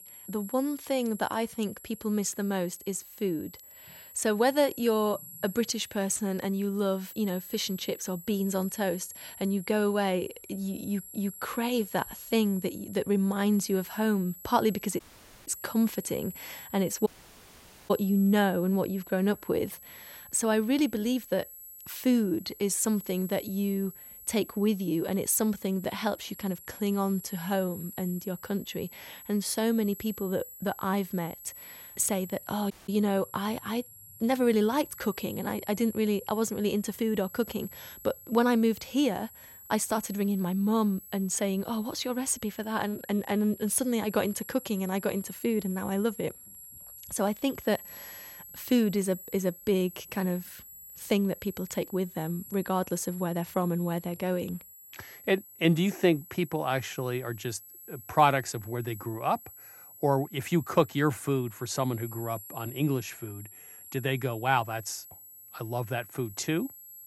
the one thing that I think people miss the most is food. So whether you're a British person and you love, you know, fish and chips or beans on toast and you go away, you you, you crave that thing that that reminds you of home, partly because it's comforting and it's what you know and what you've grown up with. So I really believe that food is something that you take with you and it's something that helps you kind of cling on to home and your country and so many people that, that I've met say that oh you know I, I never really liked cooking and I, I didn't really I wasn't really into food or cooking but when I moved here I started ringing my mum and saying oh what's your recipe for that and, and and and suddenly I got into cooking and I got into food and now I love it so I think that food is a is a big kind of Thing that people take with them, regardless of where they're from and where they're going, and and do you think people actually are just products of where they grew up, or if you cook your food for someone who grew up on English food, do they go, "Wow, that's I love that food too,"